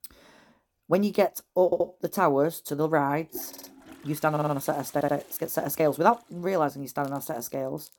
when you get up the towers to the rides, right, you stand on a set of, set, set of scales without realizing you stand on a set of scales